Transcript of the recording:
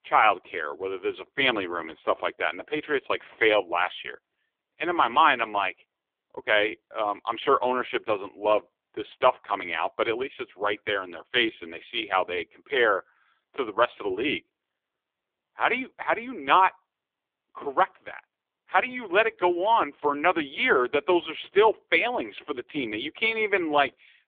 childcare whether there's a family room and stuff like that and the patriots like failed last year and in my mind i'm like okay um, i'm sure ownership doesn't love this stuff coming out but at least it's right there in their face and they see how they compare to the rest of the league how do you how do you not correct that how do you let it go on for another year that those are still failings for the team that you can't even like